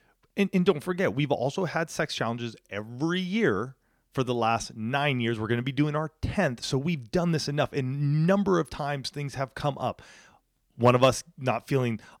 and, and don't forget we've also had sex challenges every year for the last 9 years we're going to be doing our 10th. So we've done this enough in number of times things have come up. One of us not feeling